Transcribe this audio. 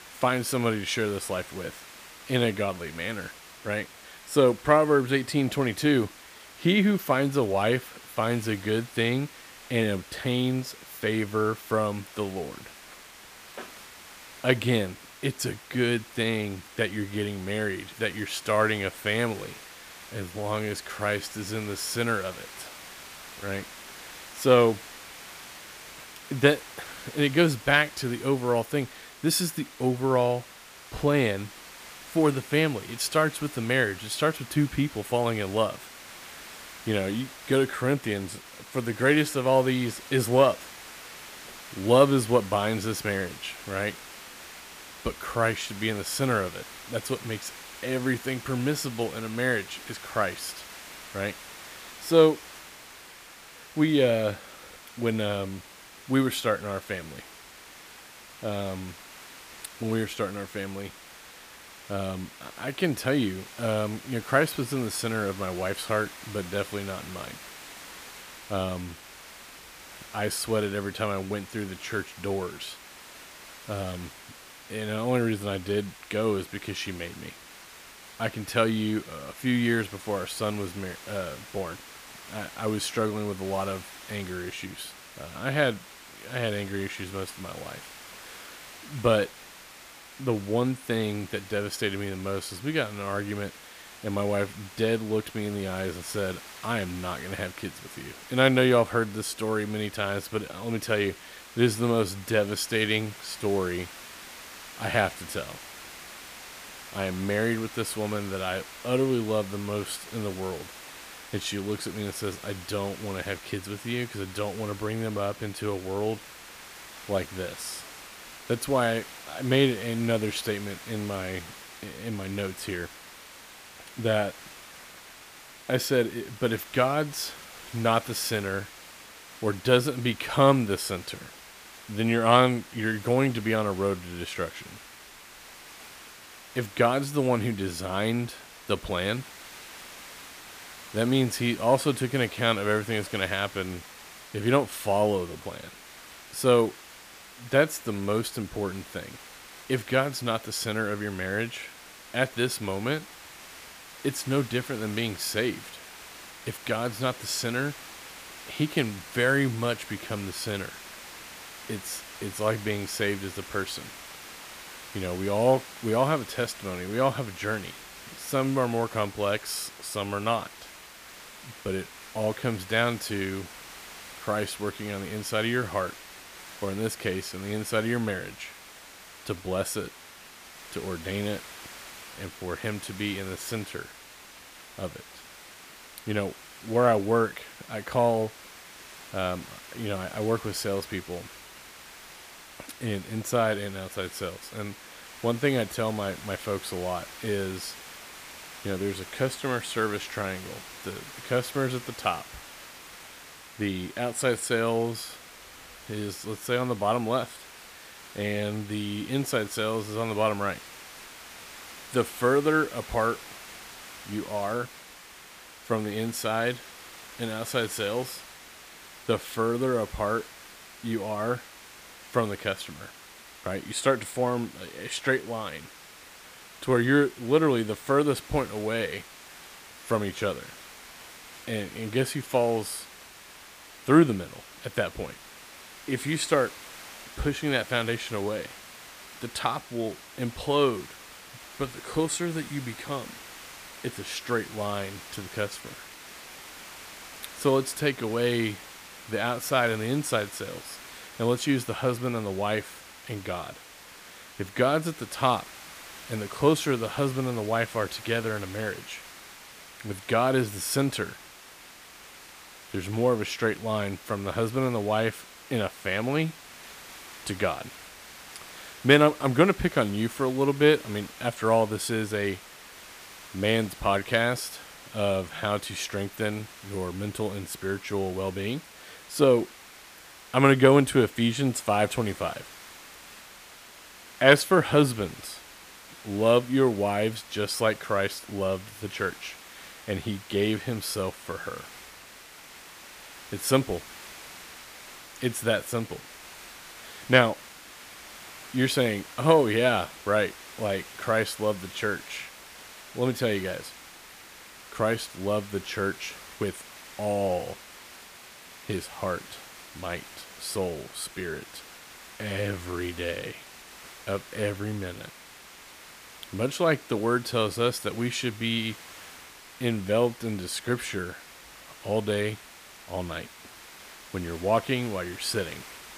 find somebody to share this life with in a godly manner, right? So, Proverbs 18 22, he who finds a wife finds a good thing and obtains favor from the Lord. Again, it's a good thing that you're getting married, that you're starting a family as long as christ is in the center of it right so that and it goes back to the overall thing this is the overall plan for the family it starts with the marriage it starts with two people falling in love you know you go to corinthians for the greatest of all these is love love is what binds this marriage right but christ should be in the center of it that's what makes everything permissible in a marriage is Christ right so we uh when um we were starting our family um when we were starting our family um i can tell you um you know Christ was in the center of my wife's heart but definitely not in mine um i sweated every time i went through the church doors um and the only reason i did go is because she made me I can tell you uh, a few years before our son was mar- uh, born, I-, I was struggling with a lot of anger issues. Uh, I, had, I had anger issues most of my life. But the one thing that devastated me the most is we got in an argument, and my wife, Dead, looked me in the eyes and said, I am not going to have kids with you. And I know y'all have heard this story many times, but let me tell you, this is the most devastating story I have to tell. I am married with this woman that I utterly love the most in the world and she looks at me and says I don't want to have kids with you because I don't want to bring them up into a world like this. That's why I made another statement in my in my notes here that I said but if God's not the center or doesn't become the center then you're on you're going to be on a road to destruction. If God's the one who designed the plan, that means He also took an account of everything that's going to happen if you don't follow the plan. So that's the most important thing. If God's not the center of your marriage at this moment, it's no different than being saved. If God's not the center, He can very much become the center. It's, it's like being saved as a person you know we all we all have a testimony we all have a journey some are more complex some are not but it all comes down to christ working on the inside of your heart or in this case in the inside of your marriage to bless it to ordain it and for him to be in the center of it you know where i work i call um, you know I, I work with salespeople and In inside and outside sales. And one thing I tell my my folks a lot is, you know, there's a customer service triangle. The the customer's at the top. The outside sales is let's say on the bottom left. And the inside sales is on the bottom right. The further apart you are from the inside and outside sales, the further apart you are from the customer. Right? You start to form a, a straight line to where you're literally the furthest point away from each other. And and guess he falls through the middle at that point. If you start pushing that foundation away, the top will implode. But the closer that you become, it's a straight line to the customer. So let's take away the outside and the inside sales. And let's use the husband and the wife and God. If God's at the top, and the closer the husband and the wife are together in a marriage, with God as the center, there's more of a straight line from the husband and the wife in a family to God. Men, I'm going to pick on you for a little bit. I mean, after all, this is a man's podcast of how to strengthen your mental and spiritual well-being. So, I'm going to go into Ephesians 5:25. As for husbands, love your wives just like Christ loved the church and he gave himself for her. It's simple. It's that simple. Now, you're saying, "Oh yeah, right. Like Christ loved the church." Let me tell you guys, Christ loved the church with all his heart, might, soul, spirit, every day, of every minute. Much like the word tells us that we should be enveloped in Scripture all day, all night, when you're walking, while you're sitting.